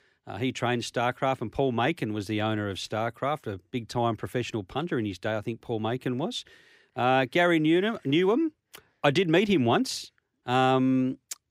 Uh, he trained Starcraft, and Paul Macon was the owner of Starcraft, a big-time professional punter in his day. I think Paul Macon was uh, Gary Newham. knew I did meet him once. Um,